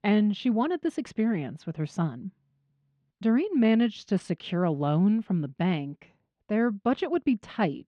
and she wanted this experience with her son. Doreen managed to secure a loan from the bank. Their budget would be